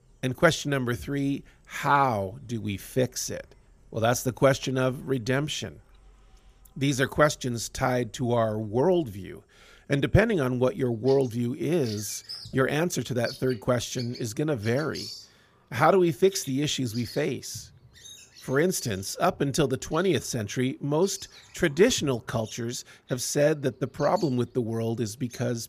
And question number three, how do we fix it? Well, that's the question of redemption. These are questions tied to our worldview. And depending on what your worldview is, your answer to that third question is going to vary. How do we fix the issues we face? For instance, up until the 20th century, most traditional cultures have said that the problem with the world is because